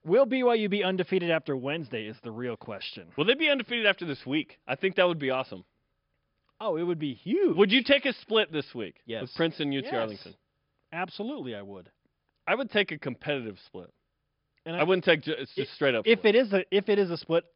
Will BYU be undefeated after Wednesday is the real question. Will they be undefeated after this week? I think that would be awesome. Oh, it would be huge. Would you take a split this week? Yes. With Princeton UT yes. Arlington. Absolutely I would. I would take a competitive split I, I wouldn't take ju- it's it, just straight up. If flip. it is a if it is a split,